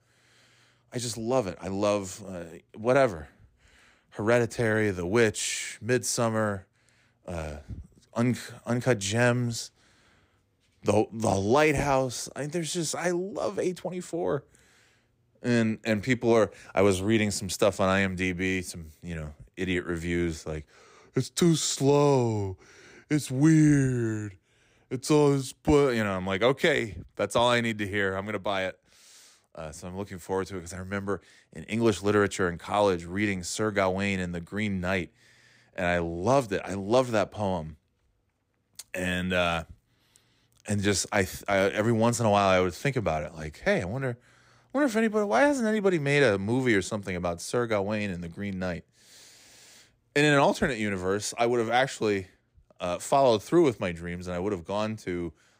I just love it. I love uh, whatever hereditary the witch midsummer uh Unc- uncut gems the the lighthouse I, there's just I love a24 and and people are I was reading some stuff on IMDB some you know idiot reviews like it's too slow it's weird it's always but you know I'm like okay that's all I need to hear I'm gonna buy it uh, so I'm looking forward to it because I remember in English literature in college reading Sir Gawain and the Green Knight, and I loved it. I loved that poem, and uh, and just I, I every once in a while I would think about it, like, hey, I wonder, I wonder if anybody, why hasn't anybody made a movie or something about Sir Gawain and the Green Knight? And in an alternate universe, I would have actually uh, followed through with my dreams, and I would have gone to